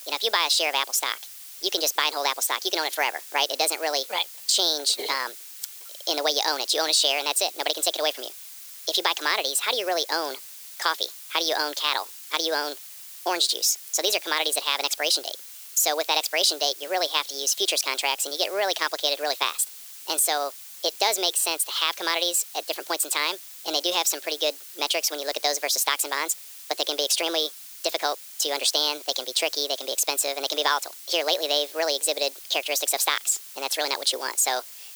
you know if you buy a share of apple stock you can just buy and hold apple stock you can own it forever right it doesn't really right. change um, in the way you own it you own a share and that's it nobody can take it away from you if you buy commodities how do you really own coffee how do you own cattle how do you own orange juice so, these are commodities that have an expiration date. So, with that expiration date, you really have to use futures contracts and you get really complicated really fast. And so, it does make sense to have commodities at different points in time. And they do have some pretty good metrics when you look at those versus stocks and bonds, but they can be extremely difficult to understand. They can be tricky, they can be expensive, and they can be volatile. Here lately, they've really exhibited characteristics of stocks. And that's really not what you want. So